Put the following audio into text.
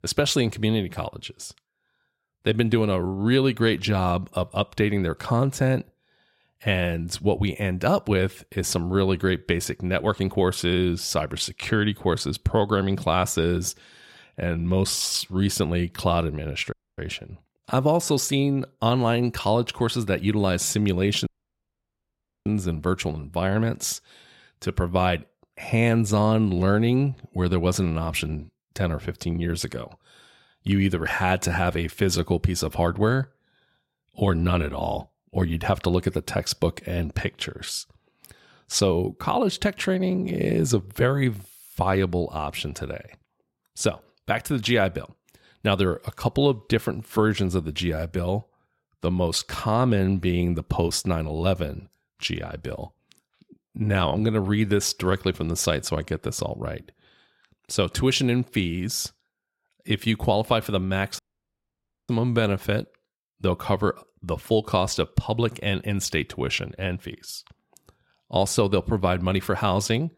especially in community colleges. They've been doing a really great job of updating their content. And what we end up with is some really great basic networking courses, cybersecurity courses, programming classes. And most recently, cloud administration. I've also seen online college courses that utilize simulations and virtual environments to provide hands on learning where there wasn't an option 10 or 15 years ago. You either had to have a physical piece of hardware or none at all, or you'd have to look at the textbook and pictures. So, college tech training is a very viable option today. So, back to the GI Bill. Now there are a couple of different versions of the GI Bill, the most common being the post 9/11 GI Bill. Now I'm going to read this directly from the site so I get this all right. So tuition and fees, if you qualify for the maximum benefit, they'll cover the full cost of public and in-state tuition and fees. Also, they'll provide money for housing.